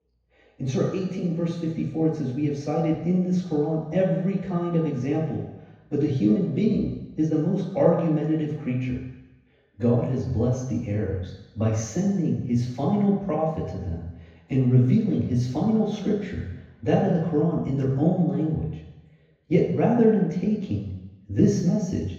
In Surah 18, verse 54, it says, We have cited in this Quran every kind of example, but the human being is the most argumentative creature. God has blessed the Arabs by sending his final prophet to them and revealing his final scripture, that of the Quran, in their own language. Yet rather than taking this message,